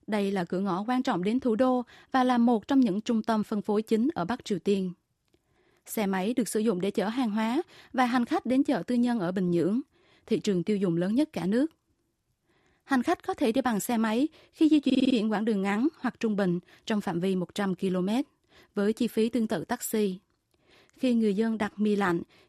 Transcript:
Đây là cửa ngõ quan trọng đến thủ đô và là một trong những trung tâm phân phối chính ở Bắc Triều Tiên. Xe máy được sử dụng để chở hàng hóa và hành khách đến chợ tư nhân ở Bình Nhưỡng, thị trường tiêu dùng lớn nhất cả nước. Hành khách có thể đi bằng xe máy khi di chuyển quãng đường ngắn hoặc trung bình trong phạm vi 100 km với chi phí tương tự taxi. Khi người dân đặt mì lạnh,